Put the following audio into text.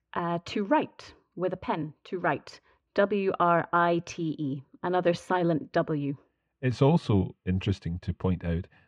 to write with a pen to write. W R I T E, another silent W. It's also interesting to point out